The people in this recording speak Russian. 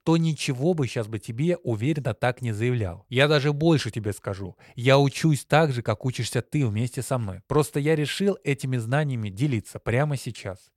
то ничего бы сейчас бы тебе уверенно так не заявлял. Я даже больше тебе скажу. Я учусь так же, как учишься ты вместе со мной. Просто я решил этими знаниями делиться прямо сейчас